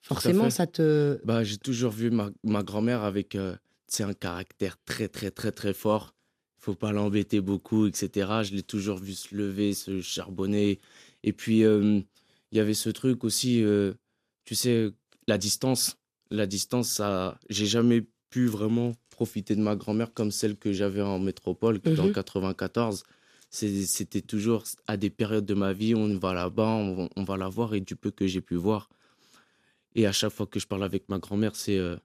Forcément, ça te... Bah, j'ai toujours vu ma, ma grand-mère avec, c'est euh, un caractère très très très très fort, il ne faut pas l'embêter beaucoup, etc. Je l'ai toujours vu se lever, se charbonner. Et puis, il euh, y avait ce truc aussi, euh, tu sais, la distance, la distance, ça, j'ai jamais pu vraiment profiter de ma grand-mère comme celle que j'avais en métropole, que mm-hmm. dans 94. C'était toujours à des périodes de ma vie, on va là-bas, on va la voir, et du peu que j'ai pu voir. Et à chaque fois que je parle avec ma grand-mère, c'est...